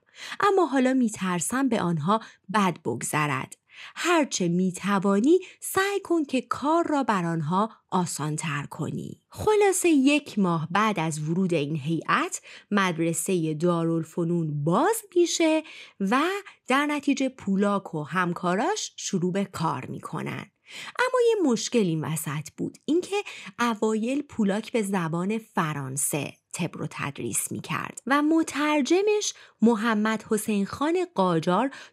اما حالا می ترسم به آنها بد بگذرد هرچه می توانی سعی کن که کار را بر آنها آسان تر کنی خلاصه یک ماه بعد از ورود این هیئت مدرسه دارالفنون باز میشه و در نتیجه پولاک و همکاراش شروع به کار می کنن. اما یه مشکل این وسط بود اینکه اوایل پولاک به زبان فرانسه تبرو تدریس می کرد و مترجمش محمد حسین خان قاجار